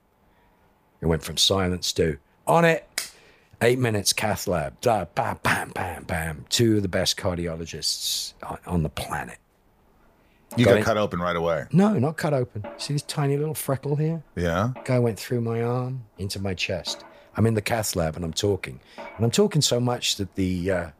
It went from silence to, on it, eight minutes, cath lab, da, bam, bam, bam, bam. Two of the best cardiologists on the planet. You got, got in- cut open right away. No, not cut open. See this tiny little freckle here? Yeah. Guy went through my arm into my chest. I'm in the cath lab and I'm talking. And I'm talking so much that the, uh,